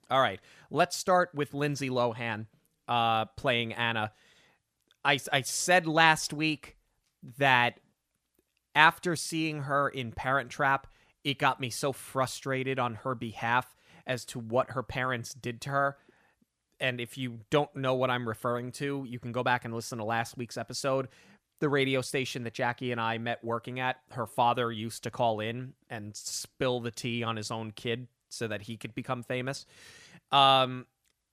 All right. Let's start with Lindsay Lohan uh, playing Anna. I, I said last week that after seeing her in parent trap, it got me so frustrated on her behalf as to what her parents did to her. And if you don't know what I'm referring to, you can go back and listen to last week's episode. The radio station that Jackie and I met working at, her father used to call in and spill the tea on his own kid so that he could become famous. Um,